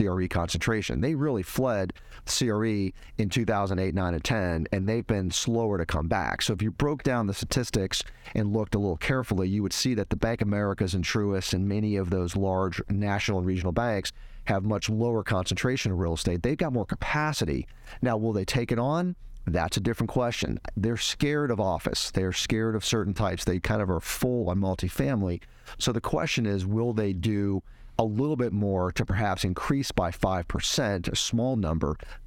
concentration. They really fled CRE in 2008, 9, and 10, and they've been slower to come back. So if you broke down the statistics and looked a little carefully, you would see that the Bank of America's and Truist and many of those large national and regional banks have much lower concentration of real estate. They've got more capacity. Now, will they take it on? that's a different question they're scared of office they're scared of certain types they kind of are full on multifamily so the question is will they do a little bit more to perhaps increase by 5% a small number